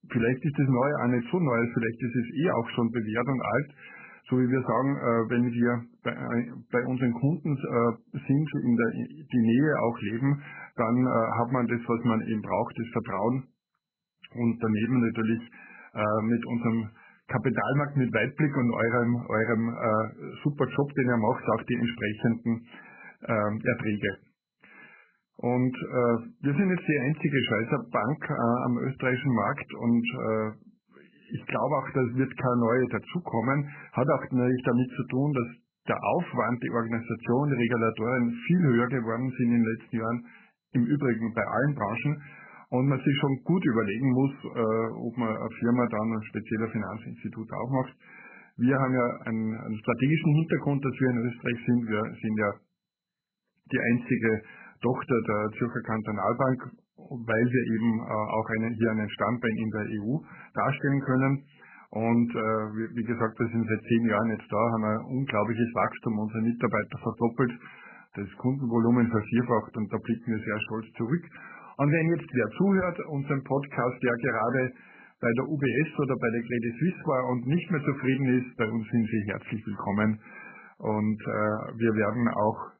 vielleicht ist das Neue auch nicht so Neues. Vielleicht ist es eh auch schon bewährt und alt, so wie wir sagen, äh, wenn wir bei, bei unseren Kunden äh, sind in der in die Nähe auch leben, dann äh, hat man das, was man eben braucht, das Vertrauen. Und daneben natürlich äh, mit unserem Kapitalmarkt mit Weitblick und eurem, eurem äh, super Job, den ihr macht, auch die entsprechenden äh, Erträge. Und äh, wir sind jetzt die einzige Schweizer Bank äh, am österreichischen Markt und äh, ich glaube auch, das wird keine neue dazukommen. Hat auch natürlich damit zu tun, dass der Aufwand, die Organisation, die Regulatoren viel höher geworden sind in den letzten Jahren, im Übrigen bei allen Branchen. Und man sich schon gut überlegen muss, ob man eine Firma dann ein spezieller Finanzinstitut aufmacht. Wir haben ja einen, einen strategischen Hintergrund, dass wir in Österreich sind. Wir sind ja die einzige Tochter der Zürcher Kantonalbank, weil wir eben auch eine, hier einen Standbein in der EU darstellen können. Und wie gesagt, wir sind seit zehn Jahren jetzt da, haben ein unglaubliches Wachstum, unsere Mitarbeiter verdoppelt. Das Kundenvolumen vervierfacht und da blicken wir sehr stolz zurück. Und wenn jetzt wer zuhört unserem Podcast, der gerade bei der UBS oder bei der Credit Suisse war und nicht mehr zufrieden ist, bei uns sind Sie herzlich willkommen. Und äh, wir werden auch